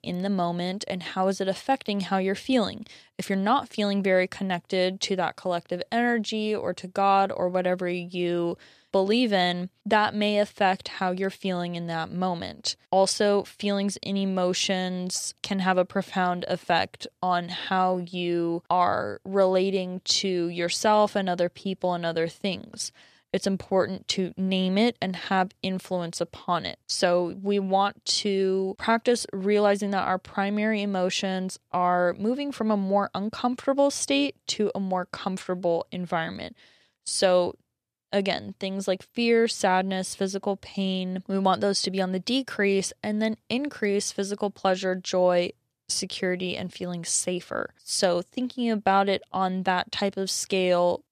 in the moment, and how is it affecting how you're feeling? If you're not feeling very connected to that collective energy or to God or whatever you believe in, that may affect how you're feeling in that moment. Also, feelings and emotions can have a profound effect on how you are relating to yourself and other people and other things. It's important to name it and have influence upon it. So, we want to practice realizing that our primary emotions are moving from a more uncomfortable state to a more comfortable environment. So, again, things like fear, sadness, physical pain, we want those to be on the decrease and then increase physical pleasure, joy. Security and feeling safer. So, thinking about it on that type of scale